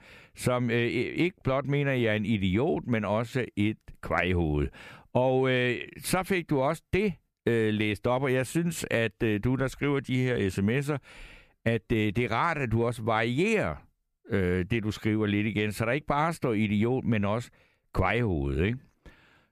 som øh, ikke blot mener, at jeg er en idiot, men også et kvejhoved. Og øh, så fik du også det øh, læst op, og jeg synes, at øh, du, der skriver de her sms'er, at øh, det er rart, at du også varierer øh, det, du skriver lidt igen. Så der ikke bare står idiot, men også ikke?